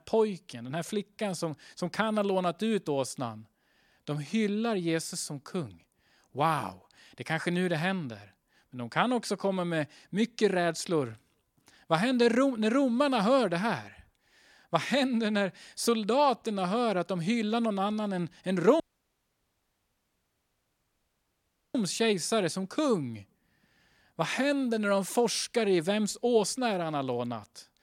pojken, den här flickan som, som kan ha lånat ut åsnan? De hyllar Jesus som kung. Wow, det kanske nu det händer. Men de kan också komma med mycket rädslor. Vad händer rom- när romarna hör det här? Vad händer när soldaterna hör att de hyllar någon annan än Roms kejsare som kung? Vad händer när de forskar i vems åsna han har lånat?